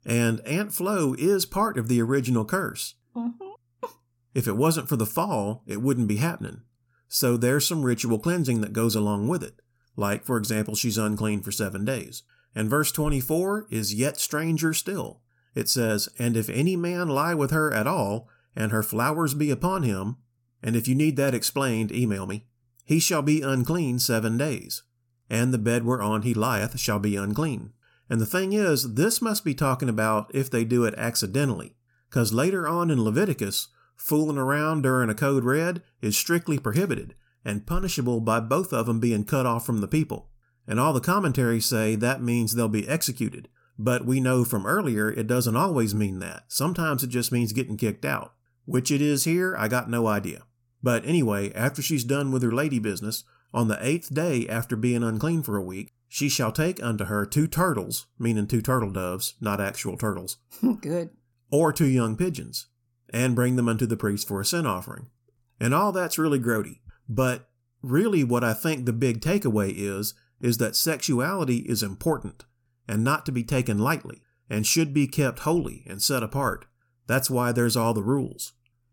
And Aunt Flo is part of the original curse. if it wasn't for the fall, it wouldn't be happening. So there's some ritual cleansing that goes along with it. Like, for example, she's unclean for seven days. And verse 24 is yet stranger still. It says, And if any man lie with her at all, and her flowers be upon him, and if you need that explained, email me, he shall be unclean seven days. And the bed whereon he lieth shall be unclean. And the thing is, this must be talking about if they do it accidentally. Cause later on in Leviticus, fooling around during a code red is strictly prohibited and punishable by both of them being cut off from the people. And all the commentaries say that means they'll be executed. But we know from earlier, it doesn't always mean that. Sometimes it just means getting kicked out. Which it is here, I got no idea. But anyway, after she's done with her lady business, on the eighth day after being unclean for a week, she shall take unto her two turtles, meaning two turtle doves, not actual turtles. Good. Or two young pigeons, and bring them unto the priest for a sin offering. And all that's really grody. But really what I think the big takeaway is, is that sexuality is important, and not to be taken lightly, and should be kept holy and set apart. That's why there's all the rules.